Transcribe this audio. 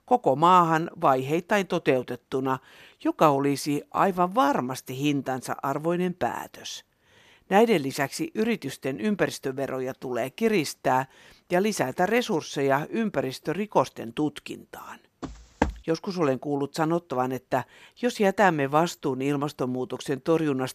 koko maahan vaiheittain toteutettuna, joka olisi aivan varmasti hintansa arvoinen päätös. Näiden lisäksi yritysten ympäristöveroja tulee kiristää, ja lisätä resursseja ympäristörikosten tutkintaan. Joskus olen kuullut sanottavan, että jos jätämme vastuun ilmastonmuutoksen